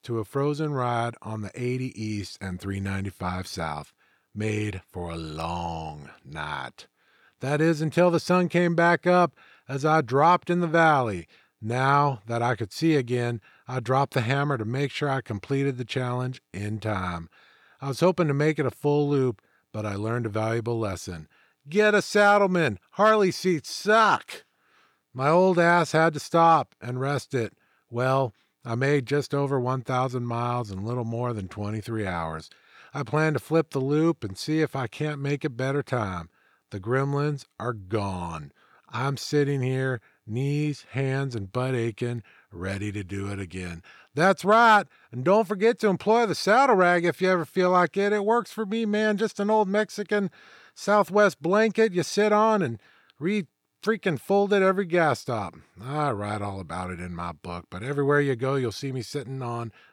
to a frozen ride on the 80 east and 395 south. Made for a long night. That is until the sun came back up as I dropped in the valley. Now that I could see again, I dropped the hammer to make sure I completed the challenge in time. I was hoping to make it a full loop, but I learned a valuable lesson. Get a saddleman! Harley seats suck! My old ass had to stop and rest it. Well, i made just over one thousand miles in little more than twenty three hours i plan to flip the loop and see if i can't make a better time the gremlins are gone i'm sitting here knees hands and butt aching ready to do it again. that's right and don't forget to employ the saddle rag if you ever feel like it it works for me man just an old mexican southwest blanket you sit on and read. Freaking folded every gas stop i write all about it in my book but everywhere you go you'll see me sitting on